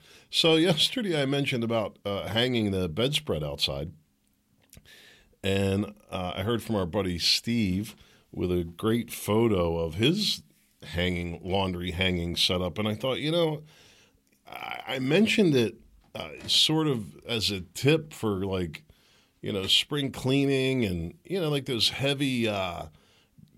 So, yesterday I mentioned about uh, hanging the bedspread outside. And uh, I heard from our buddy Steve with a great photo of his hanging laundry hanging setup. And I thought, you know, I mentioned it uh, sort of as a tip for like. You know, spring cleaning and you know, like those heavy uh,